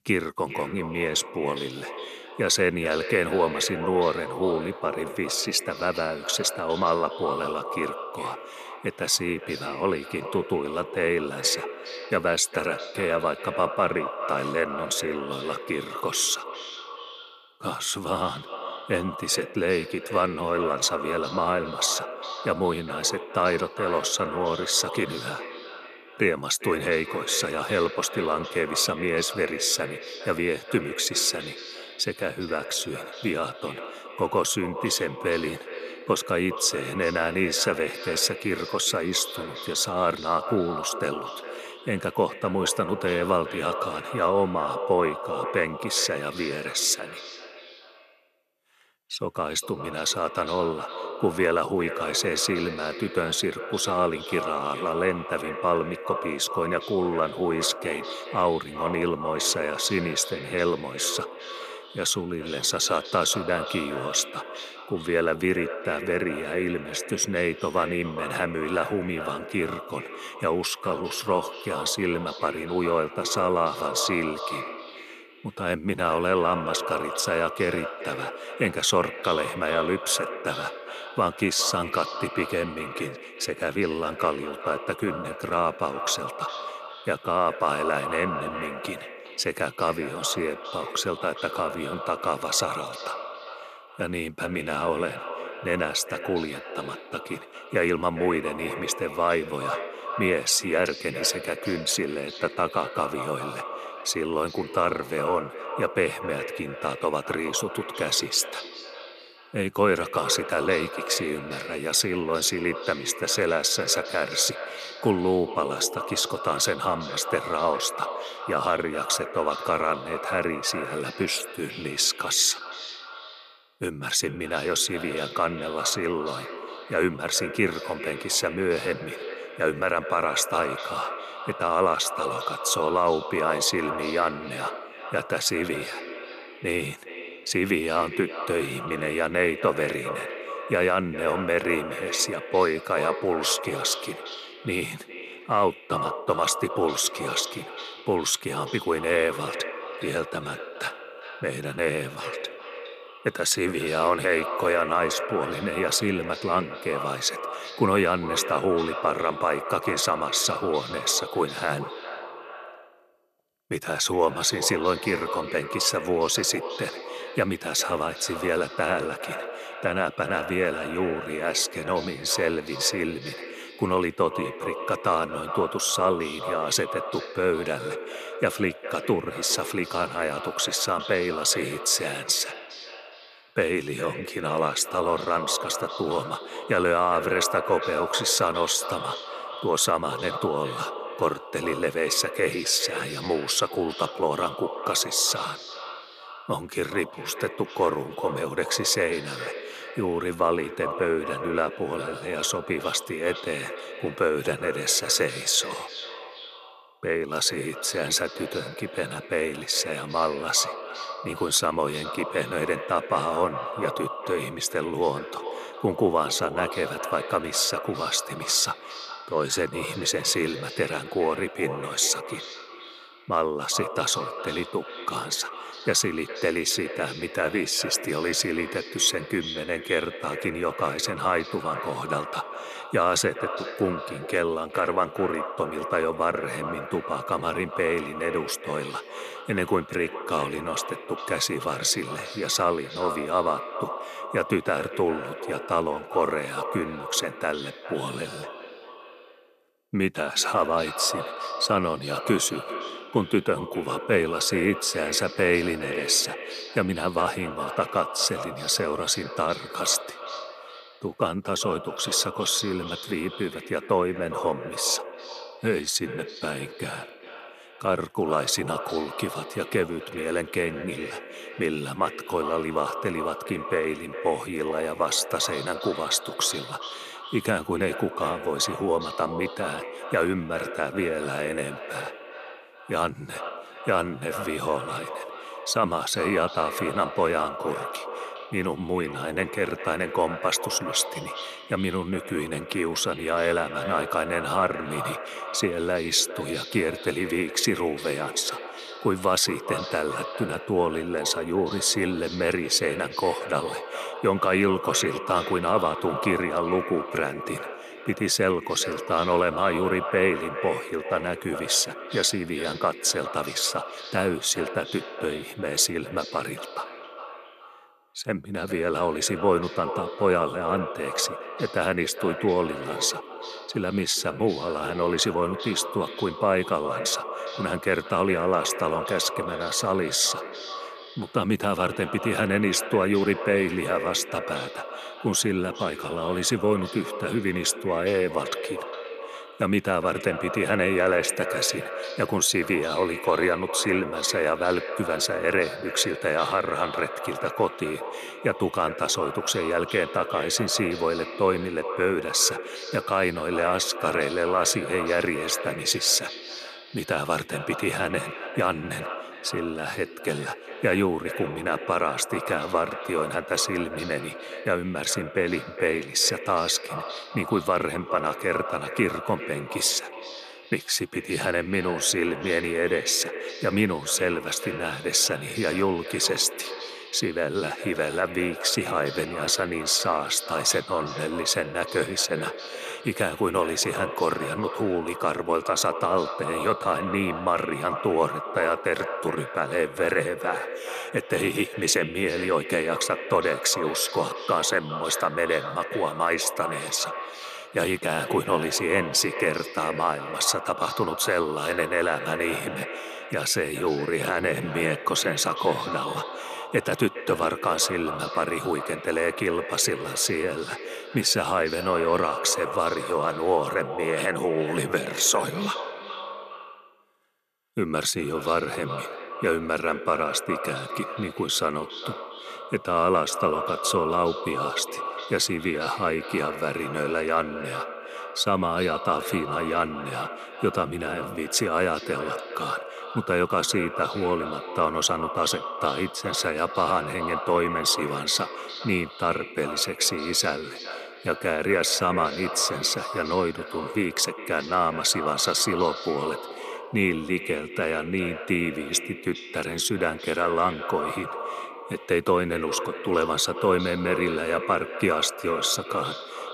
kirkon kongin miespuolille. Ja sen jälkeen huomasin nuoren huuliparin vissistä väväyksestä omalla puolella kirkkoa, että siipivä olikin tutuilla teillänsä. Ja västäräkkejä vaikkapa pari tai lennon silloilla kirkossa. Kasvaan entiset leikit vanhoillansa vielä maailmassa ja muinaiset taidot elossa nuorissakin yhä. Riemastuin heikoissa ja helposti lankeevissa miesverissäni ja viehtymyksissäni sekä hyväksyin viaton koko syntisen pelin, koska itse en enää niissä vehkeissä kirkossa istunut ja saarnaa kuulustellut, enkä kohta muistanut Eevaltiakaan ja omaa poikaa penkissä ja vieressäni. Sokaistu minä saatan olla, kun vielä huikaisee silmää tytön sirkku saalinkiraalla lentävin palmikkopiiskoin ja kullan huiskein auringon ilmoissa ja sinisten helmoissa. Ja sulillensa saattaa sydän juosta, kun vielä virittää veriä ilmestys neitovan immen hämyillä humivan kirkon ja uskallus rohkean silmäparin ujoilta salaavan silkin mutta en minä ole lammaskaritsa ja kerittävä enkä sorkkalehmä ja lypsettävä vaan kissan katti pikemminkin sekä villan kaljulta että kynnen kraapaukselta ja kaapaeläin ennemminkin sekä kavion sieppaukselta että kavion takavasaralta ja niinpä minä olen, nenästä kuljettamattakin ja ilman muiden ihmisten vaivoja, mies järkeni sekä kynsille että takakavioille, silloin kun tarve on ja pehmeät kintaat ovat riisutut käsistä. Ei koirakaan sitä leikiksi ymmärrä ja silloin silittämistä selässänsä kärsi, kun luupalasta kiskotaan sen hammasten raosta ja harjakset ovat karanneet härisiällä pystyyn niskassa. Ymmärsin minä jo siviän kannella silloin ja ymmärsin kirkonpenkissä myöhemmin ja ymmärrän parasta aikaa, että alastalo katsoo laupiain silmi Jannea ja tä siviä. Niin, siviä on tyttöihminen ja neitoverinen ja Janne on merimies ja poika ja pulskiaskin. Niin, auttamattomasti pulskiaskin, pulskiaampi kuin Eevald, kieltämättä meidän Eevald että siviä on heikkoja ja naispuolinen ja silmät lankevaiset, kun on Jannesta huuliparran paikkakin samassa huoneessa kuin hän. Mitä huomasin silloin kirkon penkissä vuosi sitten, ja mitä havaitsin vielä täälläkin, tänäpänä vielä juuri äsken omin selvin silmin, kun oli totiprikka taannoin tuotu saliin ja asetettu pöydälle, ja flikka turhissa flikan ajatuksissaan peilasi itseänsä. Peili onkin alas talon ranskasta tuoma ja Le aavresta kopeuksissaan ostama. Tuo samanen tuolla kortteli leveissä kehissään ja muussa kultaploran kukkasissaan. Onkin ripustettu korun komeudeksi seinälle, juuri valiten pöydän yläpuolelle ja sopivasti eteen, kun pöydän edessä seisoo peilasi itseänsä tytön kipenä peilissä ja mallasi, niin kuin samojen kipenöiden tapa on ja tyttöihmisten luonto, kun kuvansa näkevät vaikka missä kuvastimissa, toisen ihmisen silmä terän kuoripinnoissakin. Mallasi tasoitteli tukka. Kanssa, ja silitteli sitä, mitä vissisti oli silitetty sen kymmenen kertaakin jokaisen haituvan kohdalta. Ja asetettu kunkin kellan karvan kurittomilta jo varhemmin tupakamarin peilin edustoilla, ennen kuin prikkaa oli nostettu käsivarsille ja salin ovi avattu ja tytär tullut ja talon korea kynnyksen tälle puolelle. Mitäs havaitsin, Sanon ja kysyn. Kun tytön kuva peilasi itseänsä peilin edessä ja minä vahingolta katselin ja seurasin tarkasti. Tukan tasoituksissako silmät viipyivät ja toimen hommissa? Ei sinne päinkään. Karkulaisina kulkivat ja kevyt mielen kengillä, millä matkoilla livahtelivatkin peilin pohjilla ja vastaseinän kuvastuksilla. Ikään kuin ei kukaan voisi huomata mitään ja ymmärtää vielä enempää. Janne, Janne Viholainen. Sama se jata pojan kurki minun muinainen kertainen kompastuslystini ja minun nykyinen kiusani ja elämän aikainen harmini siellä istui ja kierteli viiksi ruuveansa, kuin vasiten tällättynä tuolillensa juuri sille meriseinän kohdalle, jonka ilkosiltaan kuin avatun kirjan lukupräntin piti selkosiltaan olemaan juuri peilin pohjilta näkyvissä ja siviän katseltavissa täysiltä tyttöihmeen silmäparilta. Sen minä vielä olisi voinut antaa pojalle anteeksi, että hän istui tuolillansa, sillä missä muualla hän olisi voinut istua kuin paikallansa, kun hän kerta oli alastalon käskemänä salissa. Mutta mitä varten piti hänen istua juuri peiliä vastapäätä, kun sillä paikalla olisi voinut yhtä hyvin istua Eevaltkin? ja mitä varten piti hänen ei käsin, ja kun Siviä oli korjannut silmänsä ja välkkyvänsä erehdyksiltä ja harhanretkiltä kotiin, ja tukan tasoituksen jälkeen takaisin siivoille toimille pöydässä ja kainoille askareille lasien järjestämisissä. Mitä varten piti hänen, Jannen, sillä hetkellä ja juuri kun minä parasti ikään vartioin häntä silmineni ja ymmärsin pelin peilissä taaskin, niin kuin varhempana kertana kirkon penkissä. Miksi piti hänen minun silmieni edessä ja minun selvästi nähdessäni ja julkisesti sivellä hivellä viiksi haiveniansa niin saastaisen onnellisen näköisenä, ikään kuin olisi hän korjannut huulikarvoiltansa talteen jotain niin marjan tuoretta ja tertturypäleen verevää, ettei ihmisen mieli oikein jaksa todeksi uskoakaan semmoista medemmakua maistaneensa. Ja ikään kuin olisi ensi kertaa maailmassa tapahtunut sellainen elämän ihme, ja se juuri hänen miekkosensa kohdalla, että tyttövarkaan silmäpari huikentelee kilpasilla siellä, missä haivenoi oraksen varjoa nuoren miehen huuliversoilla. Ymmärsin jo varhemmin, ja ymmärrän parasti ikäänkin, niin kuin sanottu, että alastalo katsoo laupiaasti ja siviä haikia värinöillä Jannea. Sama ajataan fiina Jannea, jota minä en vitsi ajatellakaan, mutta joka siitä huolimatta on osannut asettaa itsensä ja pahan hengen toimensivansa niin tarpeelliseksi isälle ja kääriä saman itsensä ja noidutun viiksekkään naamasivansa silopuolet niin likeltä ja niin tiiviisti tyttären sydänkerän lankoihin, ettei toinen usko tulevansa toimeen merillä ja parkkiastioissakaan